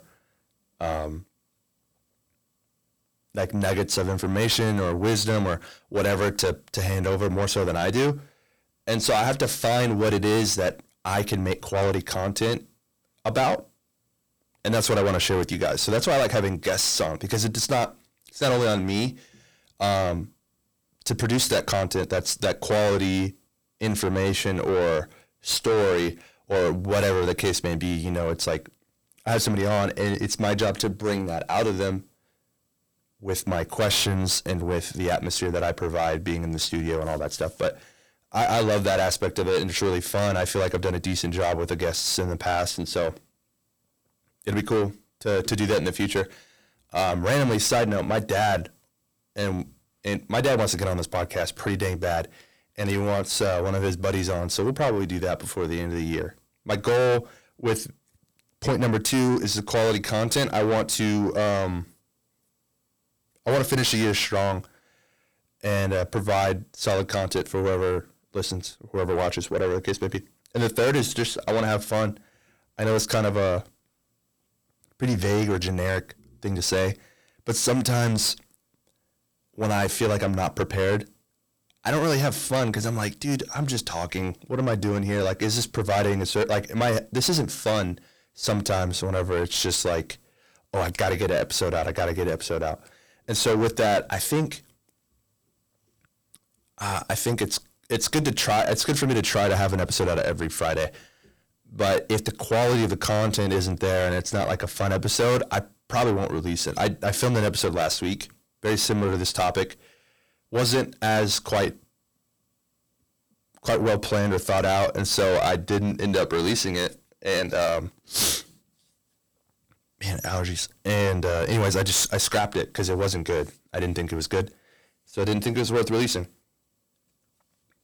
um like nuggets of information or wisdom or whatever to to hand over more so than I do. And so I have to find what it is that I can make quality content about. And that's what I want to share with you guys. So that's why I like having guests on because it's not it's not only on me um to produce that content, that's that quality information or story or whatever the case may be, you know, it's like I have somebody on and it's my job to bring that out of them with my questions and with the atmosphere that I provide being in the studio and all that stuff. But I, I love that aspect of it and it's really fun. I feel like I've done a decent job with the guests in the past. And so it'll be cool to to do that in the future. Um randomly side note, my dad and and my dad wants to get on this podcast pretty dang bad and he wants uh, one of his buddies on so we'll probably do that before the end of the year my goal with point number two is the quality content i want to um, i want to finish the year strong and uh, provide solid content for whoever listens whoever watches whatever the case may be and the third is just i want to have fun i know it's kind of a pretty vague or generic thing to say but sometimes when i feel like i'm not prepared I don't really have fun because I'm like, dude, I'm just talking. What am I doing here? Like, is this providing a certain, like am I? this isn't fun sometimes whenever it's just like, oh, I've got to get an episode out. I got to get an episode out. And so with that, I think, uh, I think it's, it's good to try. It's good for me to try to have an episode out of every Friday, but if the quality of the content isn't there and it's not like a fun episode, I probably won't release it. I, I filmed an episode last week, very similar to this topic. Wasn't as quite, quite well planned or thought out, and so I didn't end up releasing it. And um, man, allergies. And uh, anyways, I just I scrapped it because it wasn't good. I didn't think it was good, so I didn't think it was worth releasing.